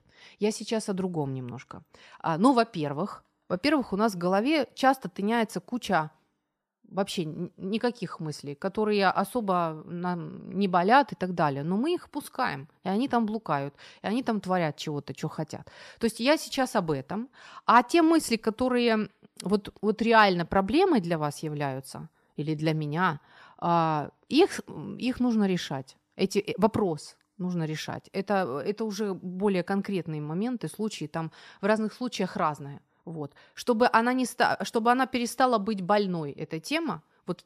Я сейчас о другом немножко. А, ну, во-первых, во-первых, у нас в голове часто тыняется куча вообще никаких мыслей, которые особо нам не болят и так далее. Но мы их пускаем, и они там блукают, и они там творят чего-то, что хотят. То есть я сейчас об этом. А те мысли, которые вот, вот реально проблемой для вас являются, или для меня, Uh, их, их нужно решать. Эти вопросы нужно решать. Это, это уже более конкретные моменты, случаи, там в разных случаях разные, вот. чтобы она не стала, чтобы она перестала быть больной, эта тема вот